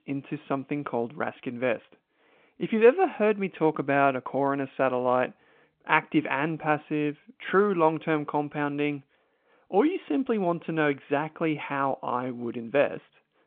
into something called Rask Invest. If you've ever heard me talk about a core and a satellite, active and passive, true long term compounding, or you simply want to know exactly how I would invest,